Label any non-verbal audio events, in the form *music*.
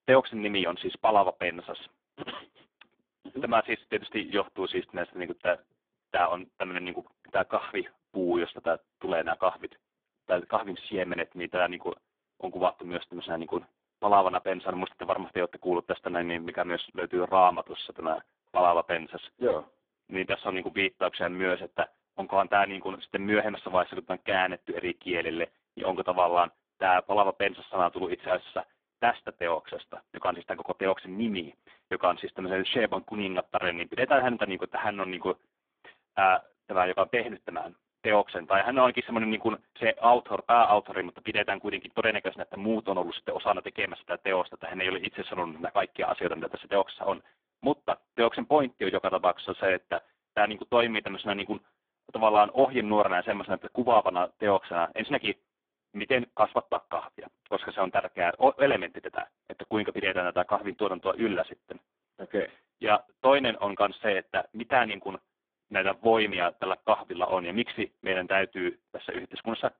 teoksen nimi on siis Palava pensas. *coughs* tämä siis tietysti johtuu siis näistä, niin kuin, että tämä on tämmöinen niin kuin, tämä kahvipuu, josta tämä tulee nämä kahvit, tai kahvin siemenet, niin tämä niin kuin, on kuvattu myös tämmöisenä niin kuin, palavana pensana. Muistatte varmasti, että olette kuullut tästä näin, niin mikä myös löytyy raamatussa tämä palava pensas. Joo. Niin tässä on niin kuin, viittauksia myös, että Onkohan tämä niin kuin sitten myöhemmässä vaiheessa, kun tämä on käännetty eri kielille, niin onko tavallaan tämä palava pensassana tullut itse asiassa tästä teoksesta, joka on siis tämän koko teoksen nimi, joka on siis tämmöisen Sheban kuningattaren, niin pidetään häntä niin kuin, että hän on niin kuin, äh, tämä, joka on tehnyt tämän teoksen. Tai hän onkin semmoinen niin se author pääautori, mutta pidetään kuitenkin todennäköisenä, että muut on ollut sitten osana tekemässä tätä teosta, että hän ei ole itse sanonut näitä kaikkia asioita, mitä tässä teoksessa on. Mutta teoksen pointti on joka tapauksessa se, että tämä niin kuin toimii tämmöisenä niin kuin tavallaan ohjenuorana ja semmoisena kuvaavana teoksena. Ensinnäkin, miten kasvattaa kahvia, koska se on tärkeä elementti tätä, että kuinka pidetään näitä kahvin tuotantoa yllä sitten. Okay. Ja toinen on myös se, että mitä niin kuin, näitä voimia tällä kahvilla on ja miksi meidän täytyy tässä yhteiskunnassa